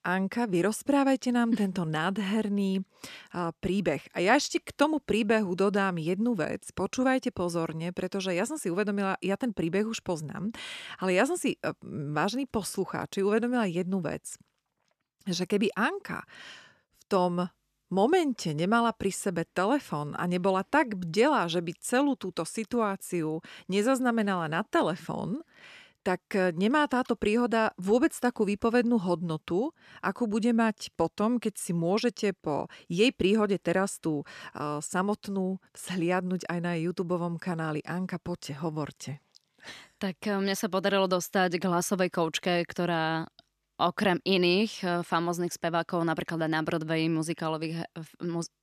Anka, vy rozprávajte nám tento nádherný príbeh. A ja ešte k tomu príbehu dodám jednu vec. Počúvajte pozorne, pretože ja som si uvedomila, ja ten príbeh už poznám, ale ja som si vážni poslucháči uvedomila jednu vec, že keby Anka tom momente nemala pri sebe telefón a nebola tak bdela, že by celú túto situáciu nezaznamenala na telefón, tak nemá táto príhoda vôbec takú vypovednú hodnotu, ako bude mať potom, keď si môžete po jej príhode teraz tú uh, samotnú zhliadnuť aj na YouTube kanáli Anka, Pote, hovorte. Tak mne sa podarilo dostať k hlasovej koučke, ktorá okrem iných famozných spevákov, napríklad aj na Broadway muzikálových muz,